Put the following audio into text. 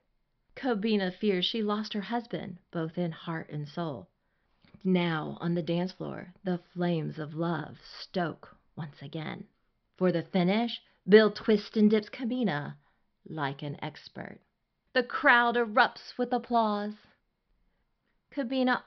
Kabina fears she lost her husband, both in heart and soul. Now on the dance floor, the flames of love stoke once again. For the finish, Bill twists and dips Kabina like an expert. The crowd erupts with applause. Cabina